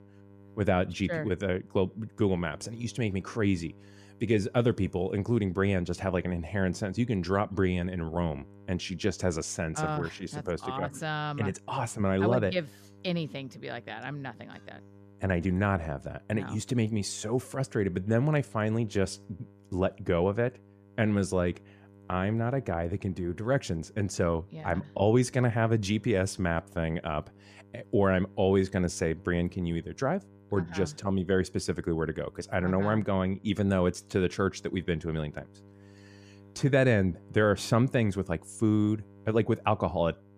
without GP- sure. with a Google Maps and it used to make me crazy because other people including Brian just have like an inherent sense you can drop Brian in Rome and she just has a sense of uh, where she's supposed awesome. to go and it's awesome and I, I love it I would give anything to be like that I'm nothing like that and I do not have that and no. it used to make me so frustrated but then when I finally just let go of it and was like I'm not a guy that can do directions and so yeah. I'm always going to have a GPS map thing up or I'm always going to say Brian can you either drive or uh-huh. just tell me very specifically where to go because I don't uh-huh. know where I'm going, even though it's to the church that we've been to a million times. To that end, there are some things with like food, like with alcohol